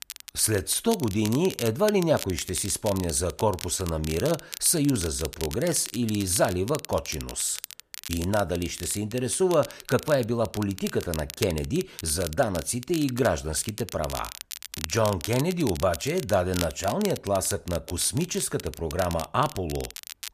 След 100 години едва ли някой ще си спомня за Корпуса на мира, Съюза за прогрес или Залива Кочинус. И надали ще се интересува каква е била политиката на Кенеди за данъците и гражданските права. Джон Кенеди обаче даде началният ласък на космическата програма Аполо –